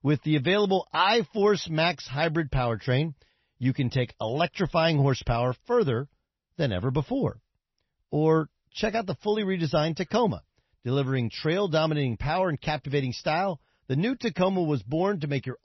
With the available iForce Max Hybrid powertrain, you can take electrifying horsepower further than ever before. Or check out the fully redesigned Tacoma. Delivering trail dominating power and captivating style, the new Tacoma was born to make your